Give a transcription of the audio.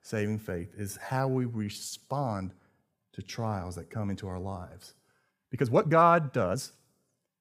saving faith is how we respond to trials that come into our lives because what god does